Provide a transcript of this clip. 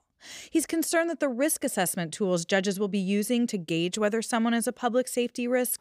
He's concerned that the risk assessment tools judges will be using to gauge whether someone is a public safety